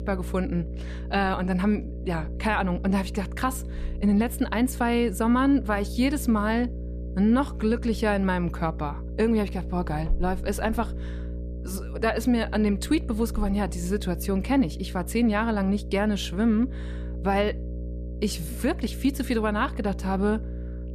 gefunden. Und dann haben, ja, keine Ahnung. Und da habe ich gedacht, krass, in den letzten ein, zwei Sommern war ich jedes Mal noch glücklicher in meinem Körper. Irgendwie habe ich gedacht, boah, geil. Läuft ist einfach. Da ist mir an dem Tweet bewusst geworden, ja, diese Situation kenne ich. Ich war zehn Jahre lang nicht gerne schwimmen, weil ich wirklich viel zu viel darüber nachgedacht habe.